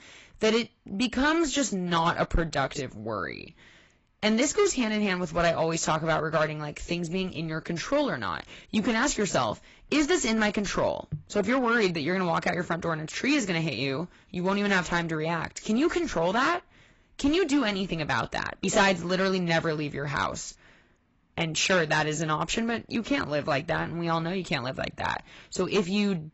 that it becomes just not a productive worry. And this goes hand in hand with what I always talk about regarding like things being in your control or not. You can ask yourself, is this in my control? So if you're worried that you're going to walk out your front door and a tree is going to hit you, you won't even have time to react. Can you control that? Can you do anything about that besides literally never leave your house? And sure, that is an option, but you can't live like that. And we all know you can't live like that. So if you